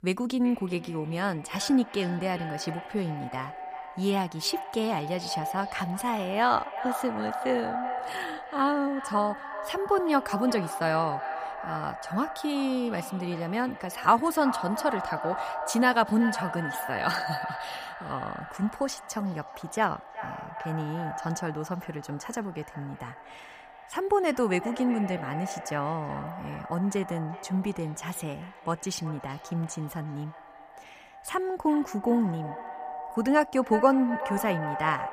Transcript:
외국인 고객이 오면 자신있게 응대하는 것이 목표입니다. 이해하기 쉽게 알려주셔서 감사해요. 웃음 웃음. 아저 삼본역 가본 적 있어요. 어, 정확히 말씀드리자면, 그러니까 4호선 전철을 타고 지나가 본 적은 있어요. 어, 군포시청 옆이죠. 예, 괜히 전철 노선표를 좀 찾아보게 됩니다. 3번에도 외국인 분들 많으시죠? 예, 언제든 준비된 자세. 멋지십니다. 김진선님. 3090님, 고등학교 보건교사입니다.